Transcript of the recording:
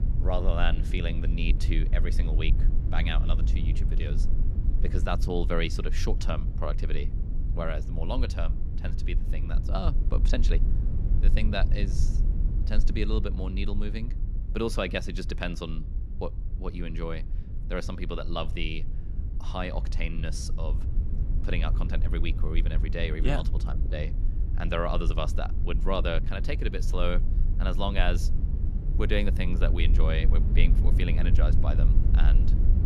rather than feeling the need to every single week bang out another two youtube videos. Because that's all very sort of short term productivity. Whereas the more longer term tends to be the thing that's, ah, uh, but potentially the thing that is, tends to be a little bit more needle moving. But also, I guess it just depends on what, what you enjoy. There are some people that love the high octaneness of putting out content every week or even every day or even yeah. multiple times a day. And there are others of us that would rather kind of take it a bit slow. And as long as we're doing the things that we enjoy, we're being, we're feeling energized by them and,